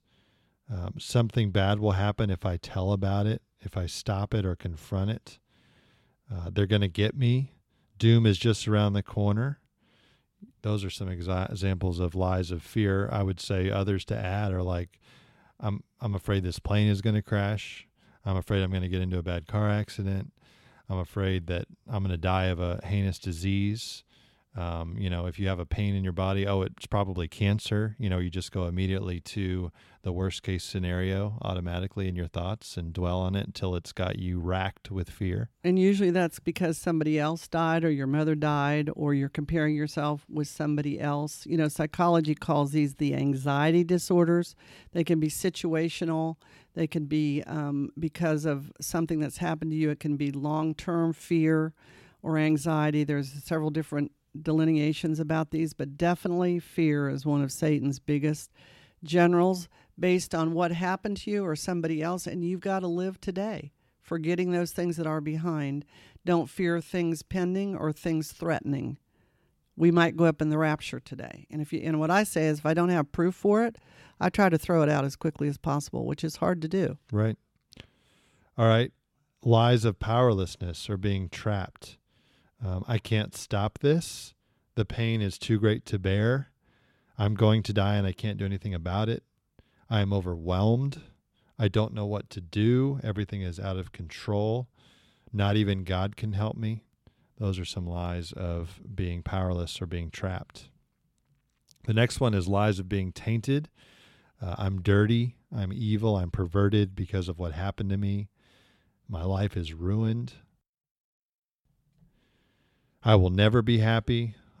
Um, something bad will happen if I tell about it, if I stop it or confront it. Uh, they're going to get me. Doom is just around the corner. Those are some exa- examples of lies of fear. I would say others to add are like, I'm I'm afraid this plane is going to crash. I'm afraid I'm going to get into a bad car accident. I'm afraid that I'm going to die of a heinous disease. Um, you know, if you have a pain in your body, oh, it's probably cancer. you know, you just go immediately to the worst-case scenario automatically in your thoughts and dwell on it until it's got you racked with fear. and usually that's because somebody else died or your mother died or you're comparing yourself with somebody else. you know, psychology calls these the anxiety disorders. they can be situational. they can be um, because of something that's happened to you. it can be long-term fear or anxiety. there's several different delineations about these but definitely fear is one of satan's biggest generals based on what happened to you or somebody else and you've got to live today forgetting those things that are behind don't fear things pending or things threatening. we might go up in the rapture today and if you and what i say is if i don't have proof for it i try to throw it out as quickly as possible which is hard to do right all right lies of powerlessness are being trapped. Um, I can't stop this. The pain is too great to bear. I'm going to die and I can't do anything about it. I am overwhelmed. I don't know what to do. Everything is out of control. Not even God can help me. Those are some lies of being powerless or being trapped. The next one is lies of being tainted. Uh, I'm dirty. I'm evil. I'm perverted because of what happened to me. My life is ruined. I will never be happy.